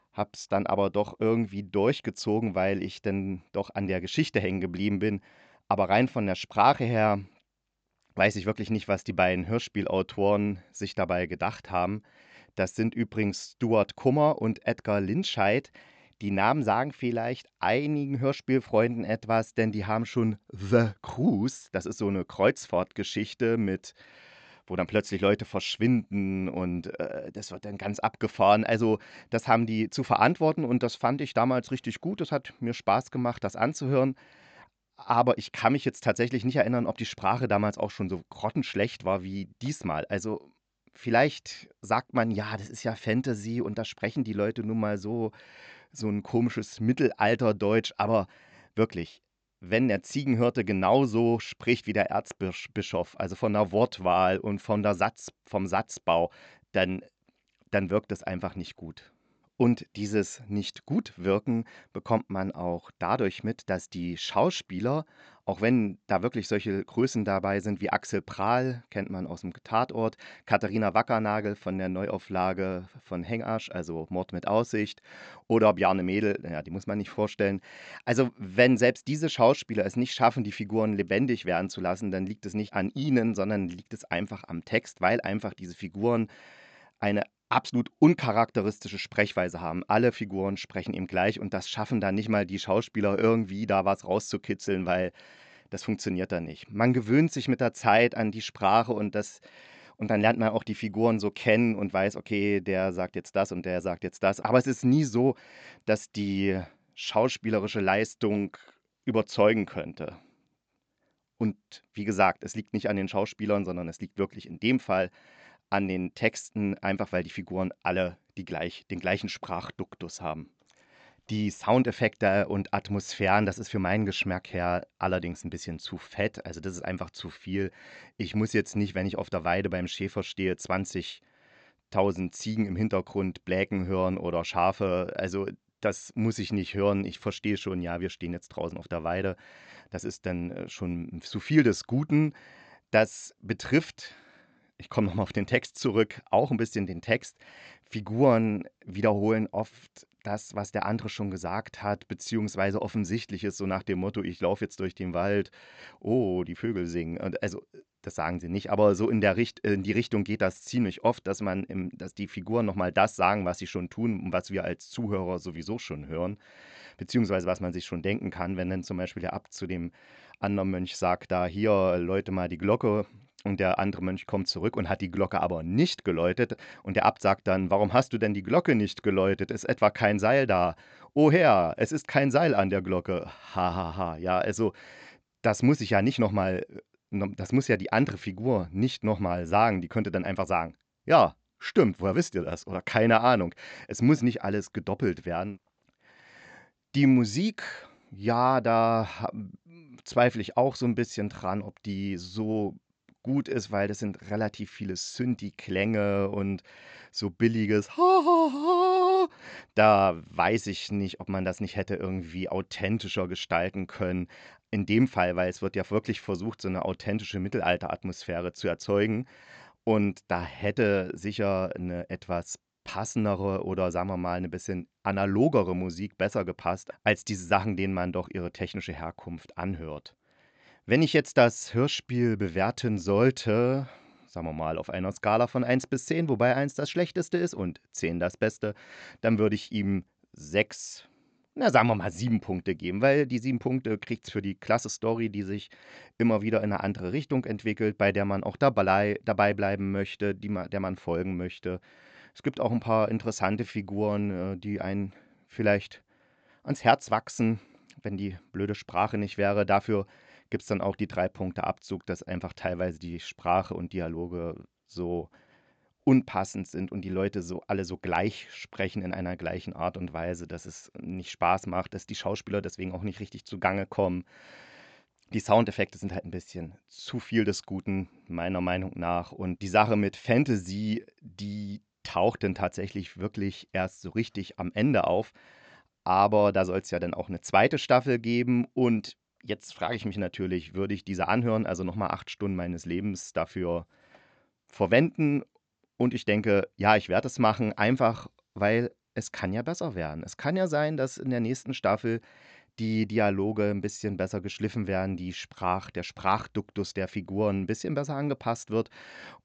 Habe es dann aber doch irgendwie durchgezogen, weil ich dann doch an der Geschichte hängen geblieben bin. Aber rein von der Sprache her weiß ich wirklich nicht, was die beiden Hörspielautoren sich dabei gedacht haben das sind übrigens stuart kummer und edgar linscheid die namen sagen vielleicht einigen hörspielfreunden etwas denn die haben schon the Cruise, das ist so eine kreuzfahrtgeschichte mit wo dann plötzlich leute verschwinden und äh, das wird dann ganz abgefahren also das haben die zu verantworten und das fand ich damals richtig gut das hat mir spaß gemacht das anzuhören aber ich kann mich jetzt tatsächlich nicht erinnern ob die sprache damals auch schon so grottenschlecht war wie diesmal also Vielleicht sagt man ja, das ist ja Fantasy und da sprechen die Leute nun mal so, so ein komisches Mittelalterdeutsch. Aber wirklich, wenn der Ziegenhirte genauso spricht wie der Erzbischof, also von der Wortwahl und von der Satz, vom Satzbau, dann, dann wirkt das einfach nicht gut. Und dieses Nicht-Gut wirken bekommt man auch dadurch mit, dass die Schauspieler, auch wenn da wirklich solche Größen dabei sind wie Axel Prahl, kennt man aus dem Tatort, Katharina Wackernagel von der Neuauflage von Hengasch, also Mord mit Aussicht, oder Bjane Mädel, ja, die muss man nicht vorstellen. Also, wenn selbst diese Schauspieler es nicht schaffen, die Figuren lebendig werden zu lassen, dann liegt es nicht an ihnen, sondern liegt es einfach am Text, weil einfach diese Figuren eine Absolut uncharakteristische Sprechweise haben. Alle Figuren sprechen ihm gleich und das schaffen dann nicht mal die Schauspieler irgendwie, da was rauszukitzeln, weil das funktioniert dann nicht. Man gewöhnt sich mit der Zeit an die Sprache und, das und dann lernt man auch die Figuren so kennen und weiß, okay, der sagt jetzt das und der sagt jetzt das. Aber es ist nie so, dass die schauspielerische Leistung überzeugen könnte. Und wie gesagt, es liegt nicht an den Schauspielern, sondern es liegt wirklich in dem Fall an den Texten einfach weil die Figuren alle die gleich den gleichen Sprachduktus haben. Die Soundeffekte und Atmosphären, das ist für meinen Geschmack her allerdings ein bisschen zu fett, also das ist einfach zu viel. Ich muss jetzt nicht, wenn ich auf der Weide beim Schäfer stehe, 20.000 Ziegen im Hintergrund bläken hören oder Schafe, also das muss ich nicht hören. Ich verstehe schon, ja, wir stehen jetzt draußen auf der Weide. Das ist dann schon zu viel des Guten, das betrifft ich komme nochmal auf den Text zurück, auch ein bisschen den Text. Figuren wiederholen oft das, was der andere schon gesagt hat, beziehungsweise offensichtlich ist, so nach dem Motto, ich laufe jetzt durch den Wald, oh, die Vögel singen. Also, das sagen sie nicht, aber so in, der Richt- in die Richtung geht das ziemlich oft, dass man im, dass die Figuren nochmal das sagen, was sie schon tun und was wir als Zuhörer sowieso schon hören, beziehungsweise was man sich schon denken kann, wenn dann zum Beispiel der Ab zu dem anderen Mönch sagt, da hier Leute mal die Glocke. Und der andere Mönch kommt zurück und hat die Glocke aber nicht geläutet. Und der Abt sagt dann, warum hast du denn die Glocke nicht geläutet? Ist etwa kein Seil da? O oh Herr, es ist kein Seil an der Glocke. Hahaha, ha, ha. ja, also das muss ich ja nicht nochmal, das muss ja die andere Figur nicht nochmal sagen. Die könnte dann einfach sagen, ja, stimmt, woher wisst ihr das? Oder keine Ahnung, es muss nicht alles gedoppelt werden. Die Musik, ja, da zweifle ich auch so ein bisschen dran, ob die so gut ist, weil das sind relativ viele Synthi-Klänge und so billiges Ha-ha-ha. da weiß ich nicht, ob man das nicht hätte irgendwie authentischer gestalten können. In dem Fall, weil es wird ja wirklich versucht, so eine authentische Mittelalter-Atmosphäre zu erzeugen und da hätte sicher eine etwas passendere oder sagen wir mal eine bisschen analogere Musik besser gepasst, als diese Sachen, denen man doch ihre technische Herkunft anhört. Wenn ich jetzt das Hörspiel bewerten sollte, sagen wir mal, auf einer Skala von 1 bis 10, wobei 1 das Schlechteste ist und 10 das Beste, dann würde ich ihm sechs, na, sagen wir mal, sieben Punkte geben, weil die sieben Punkte kriegt es für die klasse Story, die sich immer wieder in eine andere Richtung entwickelt, bei der man auch dabei, dabei bleiben möchte, die, der man folgen möchte. Es gibt auch ein paar interessante Figuren, die einen vielleicht ans Herz wachsen, wenn die blöde Sprache nicht wäre, dafür. Gibt es dann auch die Drei-Punkte-Abzug, dass einfach teilweise die Sprache und Dialoge so unpassend sind und die Leute so alle so gleich sprechen in einer gleichen Art und Weise, dass es nicht Spaß macht, dass die Schauspieler deswegen auch nicht richtig zu Gange kommen? Die Soundeffekte sind halt ein bisschen zu viel des Guten, meiner Meinung nach. Und die Sache mit Fantasy, die taucht dann tatsächlich wirklich erst so richtig am Ende auf. Aber da soll es ja dann auch eine zweite Staffel geben und Jetzt frage ich mich natürlich, würde ich diese anhören, also nochmal acht Stunden meines Lebens dafür verwenden? Und ich denke, ja, ich werde es machen, einfach weil es kann ja besser werden. Es kann ja sein, dass in der nächsten Staffel die Dialoge ein bisschen besser geschliffen werden, die Sprach, der Sprachduktus der Figuren ein bisschen besser angepasst wird.